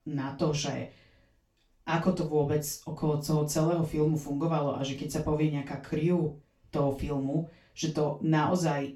na to, že ako to vôbec okolo celého filmu fungovalo a že keď sa povie nejaká kryu toho filmu, že to naozaj